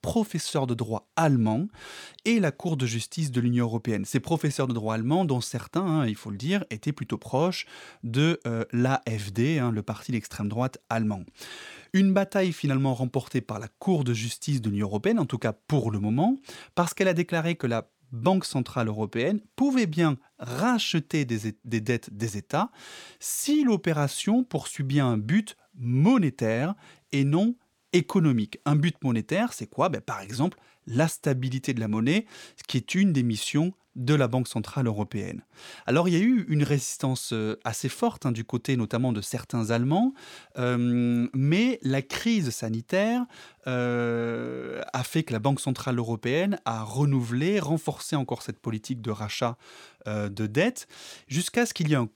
professeurs de droit allemands et la Cour de justice de l'Union européenne. Ces professeurs de droit allemands dont certains, hein, il faut le dire, étaient plutôt proches de euh, l'AFD, hein, le parti d'extrême de droite allemand. Une bataille finalement remportée par la Cour de justice de l'Union européenne, en tout cas pour le moment, parce qu'elle a déclaré que la... Banque centrale européenne pouvait bien racheter des, des dettes des États si l'opération poursuit bien un but monétaire et non économique. Un but monétaire, c'est quoi ben, Par exemple, la stabilité de la monnaie, ce qui est une des missions. De la Banque Centrale Européenne. Alors, il y a eu une résistance assez forte hein, du côté notamment de certains Allemands, euh, mais la crise sanitaire euh, a fait que la Banque Centrale Européenne a renouvelé, renforcé encore cette politique de rachat euh, de dettes jusqu'à ce qu'il y ait un